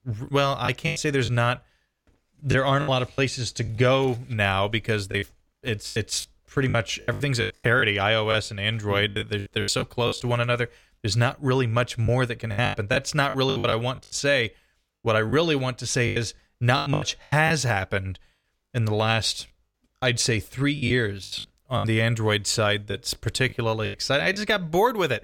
Well, I can't say there's not there aren't a lot of places to go now because they've it's it's pretty much everything's at parity iOS and Android they're they're so close to one another there's not really much more that can happen. That's not really what I want to say. What I really want to say is not much has happened in the last I'd say 3 years on the Android side that's particularly exciting. I just got bored with it.